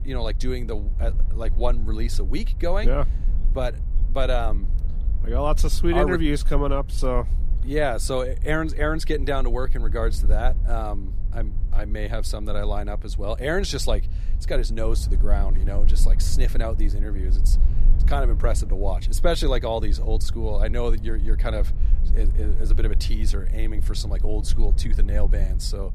you know, like doing the, uh, like one release a week going. Yeah. But, but, um, I got lots of sweet our, interviews coming up. So, yeah. So Aaron's, Aaron's getting down to work in regards to that. Um, I'm, I may have some that I line up as well. Aaron's just like, it's got his nose to the ground, you know, just like sniffing out these interviews. It's, Kind of impressive to watch, especially like all these old school. I know that you're you're kind of as a bit of a teaser, aiming for some like old school tooth and nail bands. So